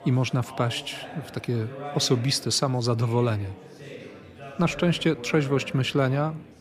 I można wpaść w takie osobiste samozadowolenie. Na szczęście trzeźwość myślenia